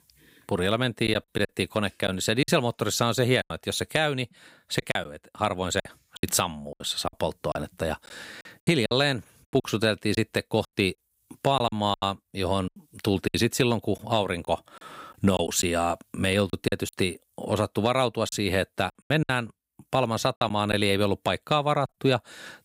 Purjele mentiin ja pidettiin kone käynnissä. Dieselmoottorissa on se hieno, että jos se käy, niin se käy. Et harvoin se sitten sammuu, se saa polttoainetta. Ja hiljalleen puksuteltiin sitten kohti Palmaa, johon tultiin sitten silloin, kun aurinko nousi ja me ei oltu tietysti – osattu varautua siihen, että mennään Palman satamaan, eli ei ollut paikkaa varattuja.